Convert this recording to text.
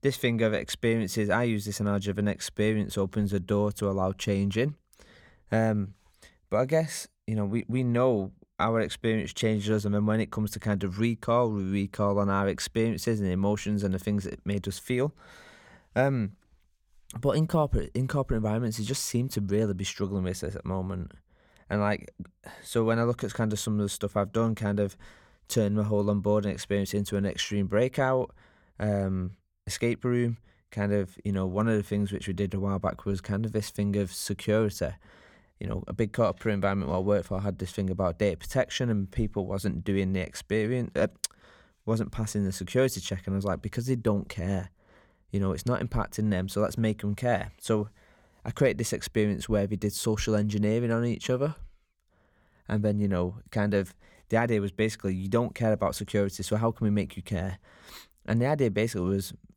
this thing of experiences i use this analogy of an experience opens a door to allow change in um but i guess you know we we know our experience changes us and then when it comes to kind of recall, we recall on our experiences and the emotions and the things that made us feel. Um but in corporate in corporate environments you just seem to really be struggling with this at the moment. And like so when I look at kind of some of the stuff I've done, kind of turn my whole onboarding experience into an extreme breakout, um, escape room, kind of, you know, one of the things which we did a while back was kind of this thing of security. You know, a big corporate environment where I worked for I had this thing about data protection, and people wasn't doing the experience, uh, wasn't passing the security check, and I was like, because they don't care. You know, it's not impacting them, so let's make them care. So I created this experience where we did social engineering on each other, and then you know, kind of the idea was basically, you don't care about security, so how can we make you care? And the idea basically was,